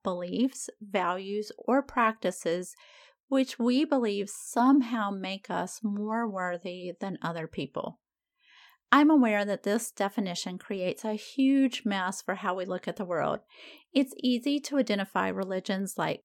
beliefs, values, or practices. Which we believe somehow make us more worthy than other people. I'm aware that this definition creates a huge mess for how we look at the world. It's easy to identify religions like